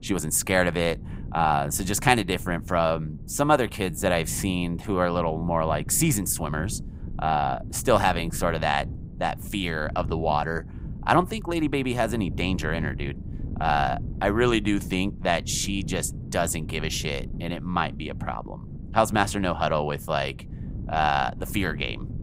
She wasn't scared of it. Uh, so just kind of different from some other kids that I've seen who are a little more like seasoned swimmers, uh, still having sort of that that fear of the water. I don't think Lady Baby has any danger in her, dude. Uh, I really do think that she just doesn't give a shit, and it might be a problem. How's Master No Huddle with like uh, the fear game?